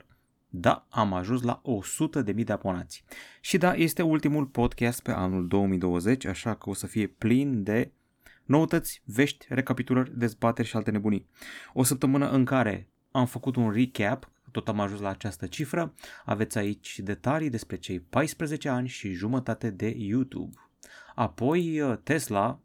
Da, am ajuns la 100.000 de abonați. Și da, este ultimul podcast pe anul 2020, așa că o să fie plin de noutăți, vești, recapitulări, dezbateri și alte nebunii. O săptămână în care am făcut un recap tot am ajuns la această cifră, aveți aici detalii despre cei 14 ani și jumătate de YouTube. Apoi Tesla,